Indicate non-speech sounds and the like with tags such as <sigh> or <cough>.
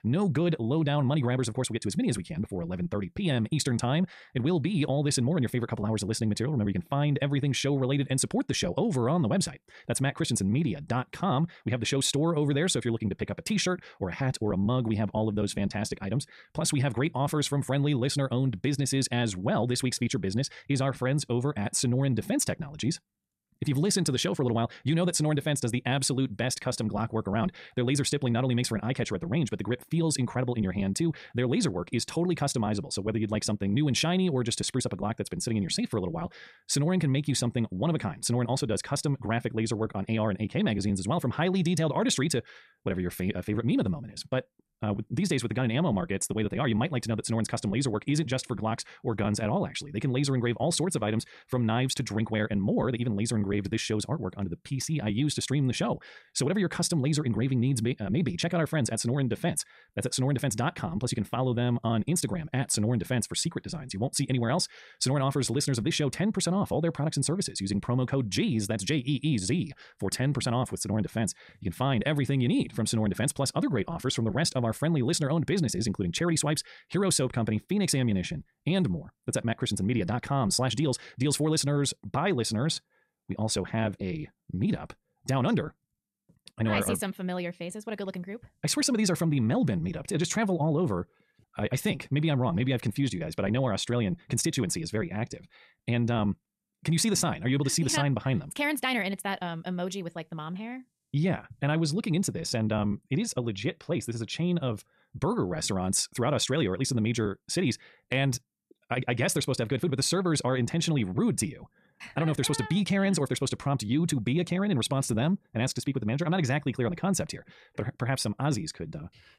no good low-down money grabbers of course we'll get to as many as we can before 11.30 p.m eastern time it will be all this and more in your favorite couple hours of listening material remember you can find everything show related and support the show over on the website that's mattchristensonmedia.com. We have the show store over there. So if you're looking to pick up a t shirt or a hat or a mug, we have all of those fantastic items. Plus, we have great offers from friendly listener owned businesses as well. This week's feature business is our friends over at Sonoran Defense Technologies. If you've listened to the show for a little while, you know that Sonoran Defense does the absolute best custom Glock work around. Their laser stippling not only makes for an eye catcher at the range, but the grip feels incredible in your hand, too. Their laser work is totally customizable. So, whether you'd like something new and shiny or just to spruce up a Glock that's been sitting in your safe for a little while, Sonoran can make you something one of a kind. Sonoran also does custom graphic laser work on AR and AK magazines as well, from highly detailed artistry to Whatever your favorite meme of the moment is. But uh, with, these days, with the gun and ammo markets the way that they are, you might like to know that Sonoran's custom laser work isn't just for Glocks or guns at all, actually. They can laser engrave all sorts of items from knives to drinkware and more. They even laser engraved this show's artwork onto the PC I use to stream the show. So, whatever your custom laser engraving needs may, uh, may be, check out our friends at Sonoran Defense that's at sonorandefense.com plus you can follow them on instagram at sonoran Defense for secret designs you won't see anywhere else sonoran offers listeners of this show 10% off all their products and services using promo code g's that's j-e-e-z for 10% off with sonoran defense you can find everything you need from sonoran defense plus other great offers from the rest of our friendly listener-owned businesses including charity swipes hero soap company phoenix ammunition and more that's at mattchristensenmedia.com slash deals deals for listeners by listeners we also have a meetup down under i know oh, our, i see uh, some familiar faces what a good looking group i swear some of these are from the melbourne meetup they just travel all over i i think maybe i'm wrong maybe i've confused you guys but i know our australian constituency is very active and um can you see the sign? Are you able to see the yeah. sign behind them? It's Karen's Diner, and it's that um, emoji with like the mom hair. Yeah. And I was looking into this, and um, it is a legit place. This is a chain of burger restaurants throughout Australia, or at least in the major cities. And I, I guess they're supposed to have good food, but the servers are intentionally rude to you. I don't know if they're <laughs> supposed to be Karen's or if they're supposed to prompt you to be a Karen in response to them. And ask to speak with the manager. I'm not exactly clear on the concept here, but perhaps some Aussies could uh,